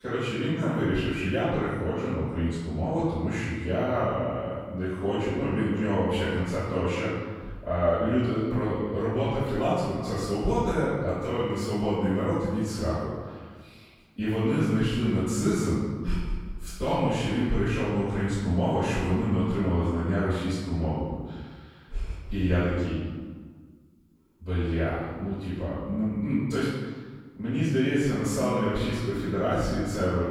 він вирішив, що я переходжу на українську мову, тому що я не хочу. Ну, він, В нього взагалі концепт того, що люди, робота фрілансером це свобода, а то не свободний народ, ідіть сраку. І вони знайшли нацизм в тому, що він перейшов на українську мову, щоб вони не отримали знання російською мовою. І я такий: бля, ну, типа. М- м- м- Мені здається, населення Російської Федерації це